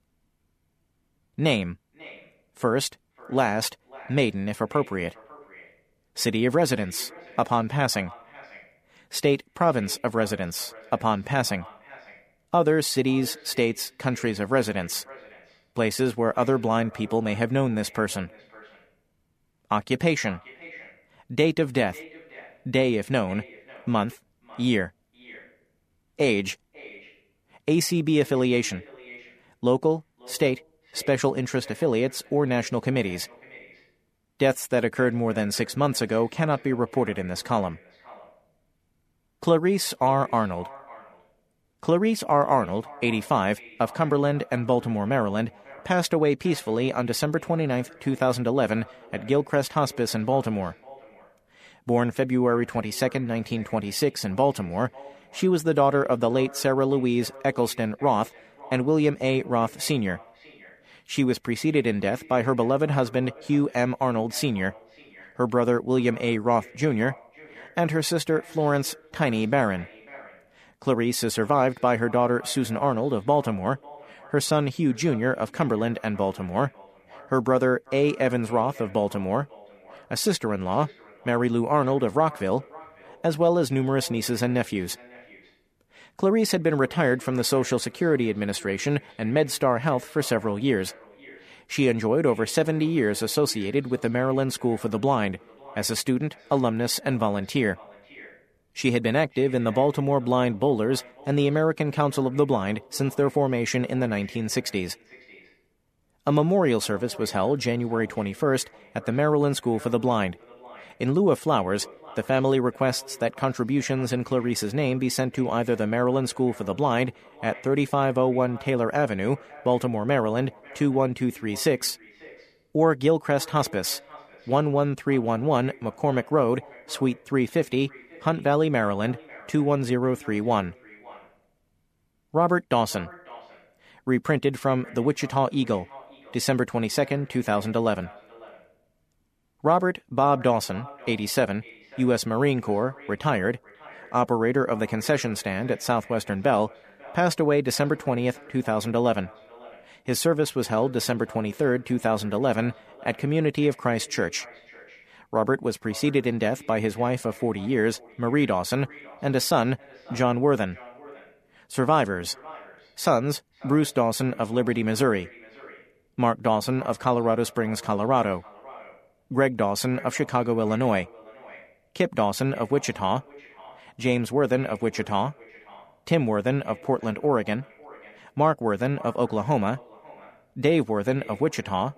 Name First, Last, Maiden, if appropriate. City of Residence, Upon Passing. State, Province of Residence, Upon Passing. Other cities, states, countries of residence. Places where other blind people may have known this person. Occupation Date of death Day if known, month, year. Age ACB affiliation Local, state, special interest affiliates, or national committees. Deaths that occurred more than six months ago cannot be reported in this column. Clarice R. Arnold Clarice R. Arnold, 85, of Cumberland and Baltimore, Maryland. Passed away peacefully on December 29, 2011, at Gilcrest Hospice in Baltimore. Born February 22, 1926, in Baltimore, she was the daughter of the late Sarah Louise Eccleston Roth and William A. Roth, Sr. She was preceded in death by her beloved husband, Hugh M. Arnold, Sr., her brother, William A. Roth, Jr., and her sister, Florence Tiny Barron. Clarice is survived by her daughter, Susan Arnold of Baltimore. Her son Hugh Jr. of Cumberland and Baltimore, her brother A. Evans Roth of Baltimore, a sister in law, Mary Lou Arnold of Rockville, as well as numerous nieces and nephews. Clarice had been retired from the Social Security Administration and MedStar Health for several years. She enjoyed over 70 years associated with the Maryland School for the Blind as a student, alumnus, and volunteer. She had been active in the Baltimore Blind Bowlers and the American Council of the Blind since their formation in the 1960s. A memorial service was held January 21st at the Maryland School for the Blind. In lieu of flowers, the family requests that contributions in Clarice's name be sent to either the Maryland School for the Blind at 3501 Taylor Avenue, Baltimore, Maryland, 21236, or Gilcrest Hospice, 11311 McCormick Road, Suite 350. Hunt Valley, Maryland, 21031. Robert Dawson. Reprinted from the Wichita Eagle, December 22, 2011. Robert Bob Dawson, 87, U.S. Marine Corps, retired, operator of the concession stand at Southwestern Bell, passed away December 20, 2011. His service was held December 23, 2011, at Community of Christ Church. Robert was preceded in death by his wife of forty years, Marie Dawson, and a son, John Worthen. Survivors: Sons: Bruce Dawson of Liberty, Missouri, Mark Dawson of Colorado Springs, Colorado, Greg Dawson of Chicago, Illinois, Kip Dawson of Wichita, James Worthen of Wichita, Tim Worthen of Portland, Oregon, Mark Worthen of Oklahoma, Dave Worthen of Wichita,